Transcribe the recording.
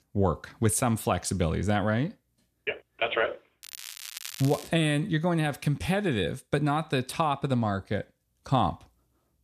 work with some flexibility. Is that right? Yeah, that's right. What, and you're going to have competitive, but not the top of the market comp.